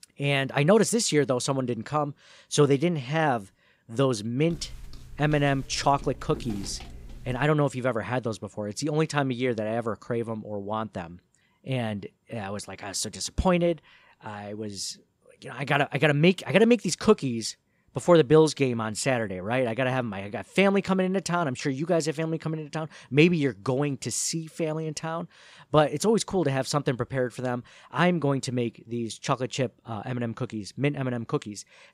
and I noticed this year though someone didn't come, so they didn't have those mint M M&M and M chocolate cookies, and I don't know if you've ever had those before. It's the only time of year that I ever crave them or want them, and I was like, I was so disappointed. I was, you know, I gotta, I gotta make, I gotta make these cookies. Before the Bills game on Saturday, right? I gotta have my I got family coming into town. I'm sure you guys have family coming into town. Maybe you're going to see family in town, but it's always cool to have something prepared for them. I'm going to make these chocolate chip M and M cookies, mint M M&M and M cookies.